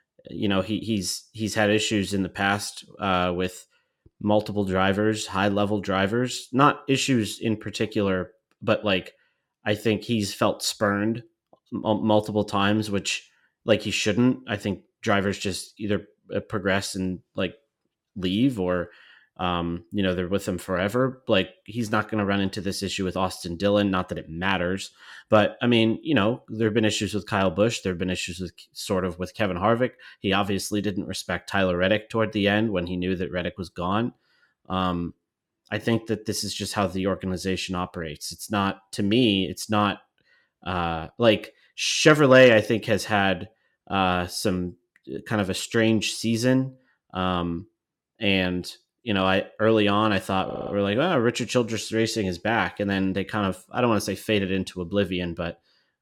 you know, he he's he's had issues in the past uh, with multiple drivers, high level drivers. Not issues in particular, but like I think he's felt spurned m- multiple times, which like he shouldn't. I think drivers just either progress and like leave or um you know they're with him forever like he's not going to run into this issue with Austin Dillon not that it matters but i mean you know there've been issues with Kyle Bush, there've been issues with sort of with Kevin Harvick he obviously didn't respect Tyler Reddick toward the end when he knew that Reddick was gone um i think that this is just how the organization operates it's not to me it's not uh like Chevrolet i think has had uh some kind of a strange season um, and you know, I, early on, I thought we we're like, Oh, Richard Childress racing is back. And then they kind of, I don't want to say faded into oblivion, but,